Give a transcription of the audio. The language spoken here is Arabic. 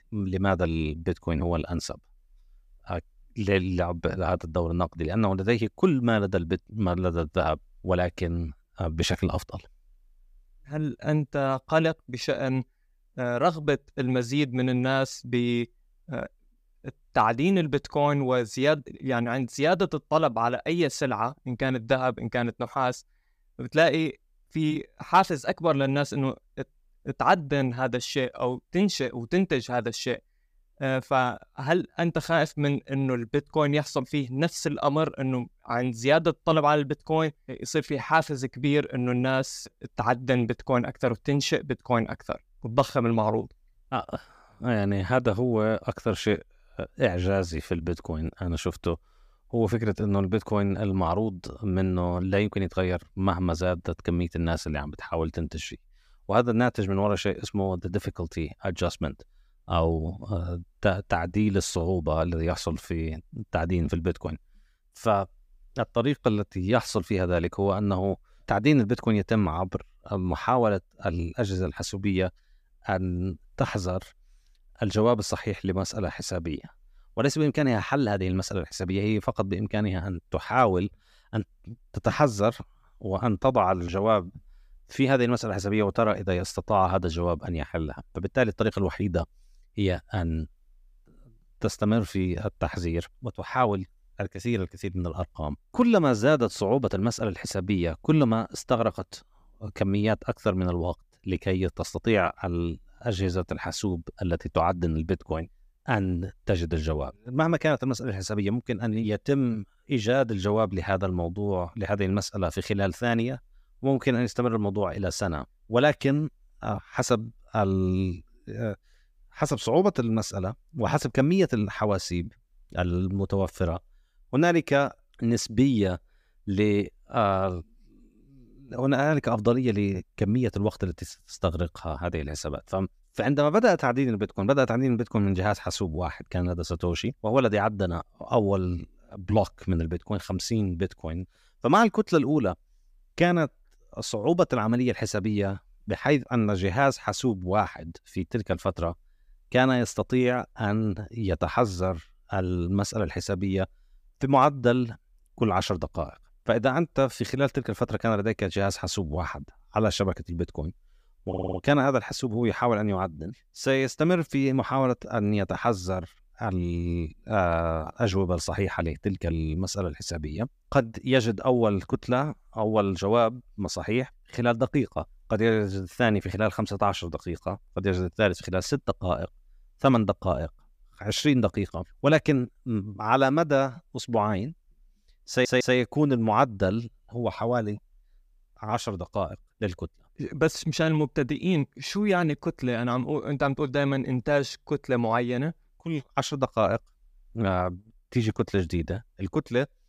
لماذا البيتكوين هو الانسب للعب لهذا الدور النقدي لانه لديه كل ما لدى ما لدى الذهب ولكن بشكل افضل هل أنت قلق بشأن رغبة المزيد من الناس بتعدين البيتكوين وزيادة يعني عند زيادة الطلب على أي سلعة إن كانت ذهب إن كانت نحاس بتلاقي في حافز أكبر للناس أنه تعدن هذا الشيء أو تنشئ وتنتج هذا الشيء فهل انت خايف من انه البيتكوين يحصل فيه نفس الامر انه عند زياده الطلب على البيتكوين يصير فيه حافز كبير انه الناس تعدن بيتكوين اكثر وتنشئ بيتكوين اكثر وتضخم المعروض آه يعني هذا هو اكثر شيء اعجازي في البيتكوين انا شفته هو فكره انه البيتكوين المعروض منه لا يمكن يتغير مهما زادت كميه الناس اللي عم بتحاول تنتشي وهذا الناتج من وراء شيء اسمه ذا difficulty adjustment أو تعديل الصعوبة الذي يحصل في التعدين في البيتكوين. فالطريقة التي يحصل فيها ذلك هو أنه تعدين البيتكوين يتم عبر محاولة الأجهزة الحاسوبية أن تحذر الجواب الصحيح لمسألة حسابية. وليس بإمكانها حل هذه المسألة الحسابية هي فقط بإمكانها أن تحاول أن تتحذر وأن تضع الجواب في هذه المسألة الحسابية وترى إذا استطاع هذا الجواب أن يحلها. فبالتالي الطريقة الوحيدة هي أن تستمر في التحذير وتحاول الكثير الكثير من الأرقام كلما زادت صعوبة المسألة الحسابية كلما استغرقت كميات أكثر من الوقت لكي تستطيع أجهزة الحاسوب التي تعدن البيتكوين أن تجد الجواب مهما كانت المسألة الحسابية ممكن أن يتم إيجاد الجواب لهذا الموضوع لهذه المسألة في خلال ثانية ممكن أن يستمر الموضوع إلى سنة ولكن حسب الـ حسب صعوبة المسألة وحسب كمية الحواسيب المتوفرة هنالك نسبية ل لـ... أفضلية لكمية الوقت التي تستغرقها هذه الحسابات ف... فعندما بدأ تعدين البيتكوين بدأ تعدين البيتكوين من جهاز حاسوب واحد كان هذا ساتوشي وهو الذي عدنا أول بلوك من البيتكوين 50 بيتكوين فمع الكتلة الأولى كانت صعوبة العملية الحسابية بحيث أن جهاز حاسوب واحد في تلك الفترة كان يستطيع ان يتحذر المسأله الحسابيه بمعدل كل عشر دقائق، فإذا انت في خلال تلك الفتره كان لديك جهاز حاسوب واحد على شبكه البيتكوين وكان هذا الحاسوب هو يحاول ان يعدل سيستمر في محاوله ان يتحذر الاجوبه الصحيحه لتلك المسأله الحسابيه، قد يجد اول كتله اول جواب مصحيح خلال دقيقه، قد يجد الثاني في خلال عشر دقيقه، قد يجد الثالث في خلال ست دقائق ثمان دقائق عشرين دقيقة ولكن على مدى أسبوعين سيكون المعدل هو حوالي عشر دقائق للكتلة بس مشان المبتدئين شو يعني كتلة أنا عم أنت عم تقول دائما إنتاج كتلة معينة كل عشر دقائق تيجي كتلة جديدة الكتلة